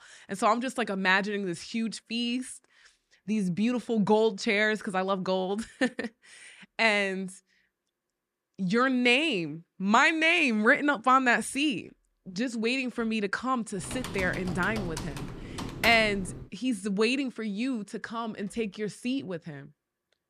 and so i'm just like imagining this huge feast these beautiful gold chairs cuz i love gold and your name my name written up on that seat just waiting for me to come to sit there and dine with him and he's waiting for you to come and take your seat with him